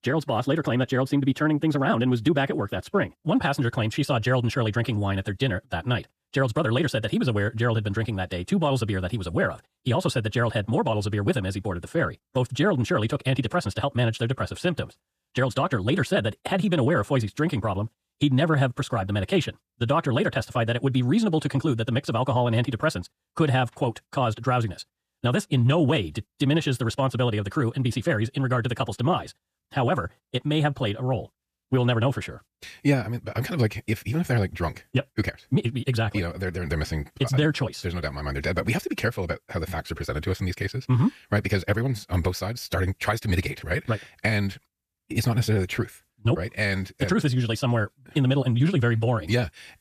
Gerald's boss later claimed that Gerald seemed to be turning things around and was due back at work that spring. One passenger claimed she saw Gerald and Shirley drinking wine at their dinner that night. Gerald's brother later said that he was aware Gerald had been drinking that day two bottles of beer that he was aware of. He also said that Gerald had more bottles of beer with him as he boarded the ferry. Both Gerald and Shirley took antidepressants to help manage their depressive symptoms. Gerald's doctor later said that had he been aware of Foysie's drinking problem, he'd never have prescribed the medication. The doctor later testified that it would be reasonable to conclude that the mix of alcohol and antidepressants could have quote caused drowsiness now this in no way d- diminishes the responsibility of the crew and bc ferries in regard to the couple's demise however it may have played a role we will never know for sure yeah i mean but i'm kind of like if even if they're like drunk who cares? Exactly. You know, they're they're, they're missing. It's uh, their choice. There's no doubt in my mind they're dead. But we have to be careful about how the facts are presented to us in these cases. Mm-hmm. Right? Because everyone's on both sides starting, tries to mitigate. Right? Right. And it's not necessarily the truth. Nope. Right? And... The uh, truth is usually somewhere in the middle and usually very boring. Yeah.